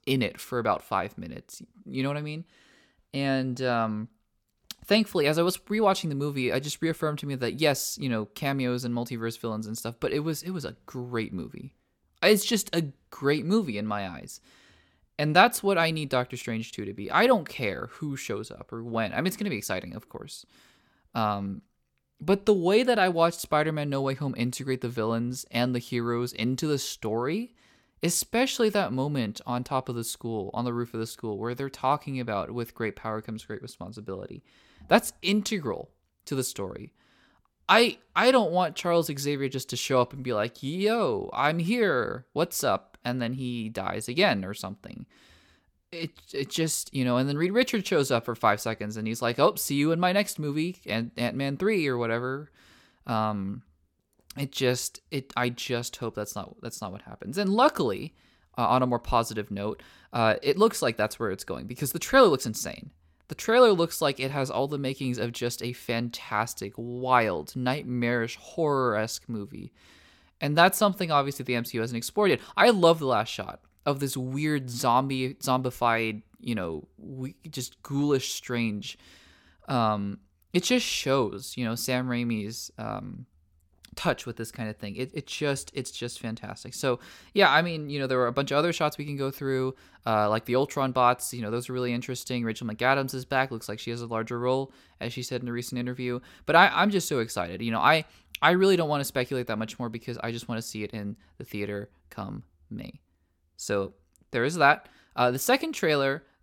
in it for about five minutes you know what i mean and um, thankfully as i was rewatching the movie i just reaffirmed to me that yes you know cameos and multiverse villains and stuff but it was it was a great movie it's just a great movie in my eyes. And that's what I need Doctor Strange 2 to be. I don't care who shows up or when. I mean, it's going to be exciting, of course. Um, but the way that I watched Spider Man No Way Home integrate the villains and the heroes into the story, especially that moment on top of the school, on the roof of the school, where they're talking about with great power comes great responsibility, that's integral to the story. I, I don't want Charles Xavier just to show up and be like, yo, I'm here. What's up? And then he dies again or something. It it just, you know, and then Reed Richard shows up for five seconds and he's like, oh, see you in my next movie and Ant-Man 3 or whatever. Um, it just, it, I just hope that's not, that's not what happens. And luckily uh, on a more positive note, uh, it looks like that's where it's going because the trailer looks insane. The trailer looks like it has all the makings of just a fantastic, wild, nightmarish, horror esque movie. And that's something obviously the MCU hasn't explored yet. I love the last shot of this weird, zombie, zombified, you know, just ghoulish, strange. Um, it just shows, you know, Sam Raimi's. Um, Touch with this kind of thing. It's it just, it's just fantastic. So, yeah, I mean, you know, there are a bunch of other shots we can go through, uh, like the Ultron bots. You know, those are really interesting. Rachel McAdams is back. Looks like she has a larger role, as she said in a recent interview. But I, I'm just so excited. You know, I, I really don't want to speculate that much more because I just want to see it in the theater come May. So there is that. Uh, the second trailer